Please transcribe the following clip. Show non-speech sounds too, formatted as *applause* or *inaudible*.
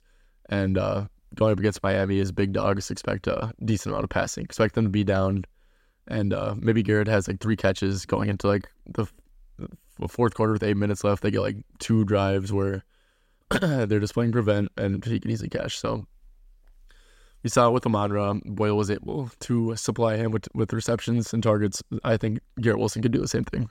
And uh going up against Miami is big dogs. Expect a decent amount of passing. Expect them to be down. And uh, maybe Garrett has like three catches going into like the, f- the fourth quarter with eight minutes left. They get like two drives where *coughs* they're just playing prevent, and he can easily cash. So we saw it with Amadra. Boyle was able to supply him with-, with receptions and targets. I think Garrett Wilson could do the same thing.